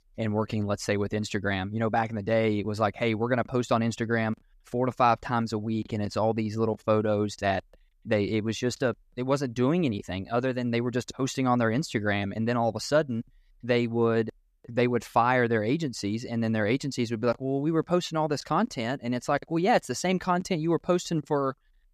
and working, let's say, with Instagram. You know, back in the day, it was like, hey, we're going to post on Instagram four to five times a week. And it's all these little photos that, they, it was just a it wasn't doing anything other than they were just posting on their Instagram and then all of a sudden they would they would fire their agencies and then their agencies would be like, well, we were posting all this content and it's like, well yeah, it's the same content you were posting for